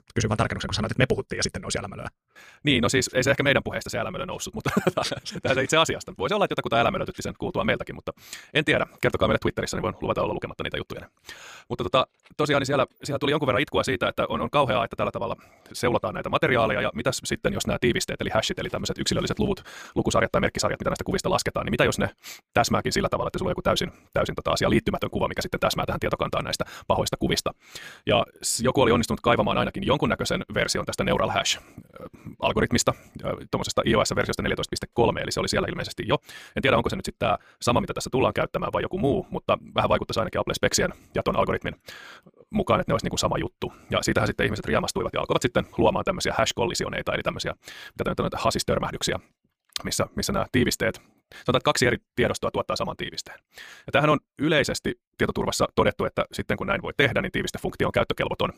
kysyn vaan tarkennuksen, kun sanoit, että me puhuttiin ja sitten nousi älämölöä. Niin, no siis ei se ehkä meidän puheesta se älämölö noussut, mutta tähän se t- t- itse asiasta. Voi se olla, että jotakuta älämölötytti sen kuultua meiltäkin, mutta en tiedä. Kertokaa meille Twitterissä, niin voin luvata olla lukematta niitä juttuja. Mutta tota, tosiaan niin siellä, siellä, tuli jonkun verran itkua siitä, että on, on kauheaa, että tällä tavalla seulotaan näitä materiaaleja ja mitä sitten, jos nämä tiivisteet eli hashit eli tämmöiset yksilölliset luvut, lukusarjat tai merkkisarjat, mitä näistä kuvista lasketaan, niin mitä jos ne täsmääkin sillä tavalla, että sulla on joku täysin, täysin tota asia liittymätön kuva, mikä sitten täsmää tähän tietokantaan näistä pahoista kuvista. Ja joku oli onnistunut kaivamaan ainakin jonkun jonkunnäköisen version tästä Neural Hash, algoritmista, tuommoisesta iOS-versiosta 14.3, eli se oli siellä ilmeisesti jo. En tiedä, onko se nyt sitten tämä sama, mitä tässä tullaan käyttämään vai joku muu, mutta vähän vaikuttaisi ainakin Apple speksien ja tuon algoritmin mukaan, että ne olisi niin kuin sama juttu. Ja siitähän sitten ihmiset riemastuivat ja alkoivat sitten luomaan tämmöisiä hash-kollisioneita, eli tämmöisiä, mitä tämän, tämän hasistörmähdyksiä, missä, missä nämä tiivisteet, sanotaan, että kaksi eri tiedostoa tuottaa saman tiivisteen. Ja tämähän on yleisesti tietoturvassa todettu, että sitten kun näin voi tehdä, niin tiivistefunktio funktion käyttökelvot on